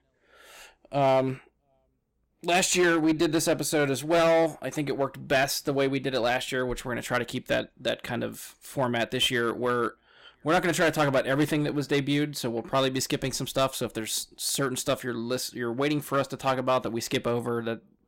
Last year we did this episode as well. I think it worked best the way we did it last year, which we're going to try to keep that that kind of format this year. We're we're not going to try to talk about everything that was debuted, so we'll probably be skipping some stuff. So if there's certain stuff you're list you're waiting for us to talk about that we skip over, that